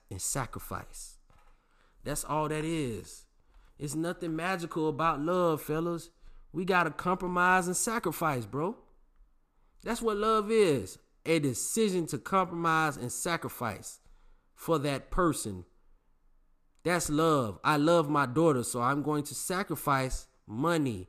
and sacrifice. That's all that is. It's nothing magical about love, fellas. We got to compromise and sacrifice, bro. That's what love is a decision to compromise and sacrifice for that person. That's love. I love my daughter, so I'm going to sacrifice money,